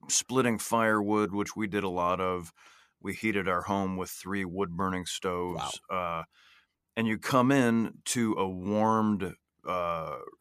splitting firewood, which we did a lot of, we heated our home with three wood burning stoves. Wow. Uh, and you come in to a warmed, uh,